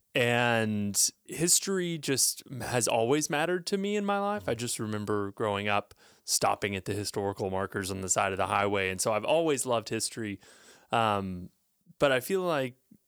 and history just has always mattered to me in my life. I just remember growing up stopping at the historical markers on the side of the highway. And so I've always loved history. Um, but I feel like